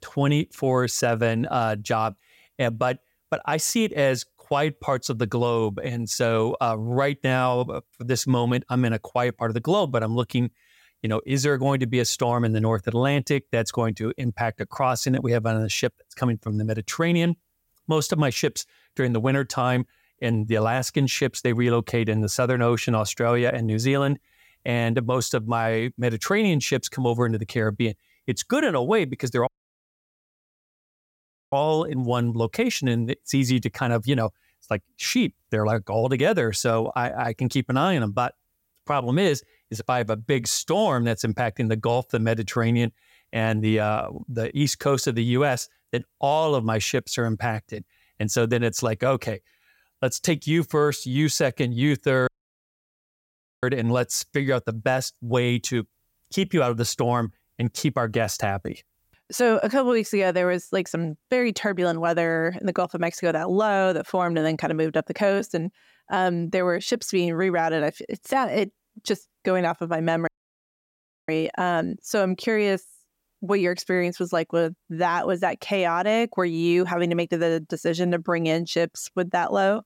twenty-four-seven uh, job, uh, but but I see it as quiet parts of the globe. And so uh, right now, for this moment, I'm in a quiet part of the globe. But I'm looking, you know, is there going to be a storm in the North Atlantic that's going to impact a crossing that we have on a ship that's coming from the Mediterranean? Most of my ships during the winter time and the Alaskan ships they relocate in the Southern Ocean, Australia, and New Zealand and most of my mediterranean ships come over into the caribbean it's good in a way because they're all in one location and it's easy to kind of you know it's like sheep they're like all together so i, I can keep an eye on them but the problem is is if i have a big storm that's impacting the gulf the mediterranean and the uh, the east coast of the us then all of my ships are impacted and so then it's like okay let's take you first you second you third and let's figure out the best way to keep you out of the storm and keep our guests happy so a couple of weeks ago there was like some very turbulent weather in the gulf of mexico that low that formed and then kind of moved up the coast and um, there were ships being rerouted it's it, just going off of my memory um, so i'm curious what your experience was like with that was that chaotic were you having to make the decision to bring in ships with that low